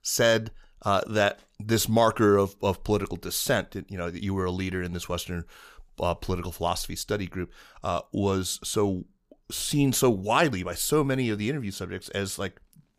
said uh, that this marker of of political dissent, you know, that you were a leader in this Western uh, political philosophy study group, uh, was so seen so widely by so many of the interview subjects as like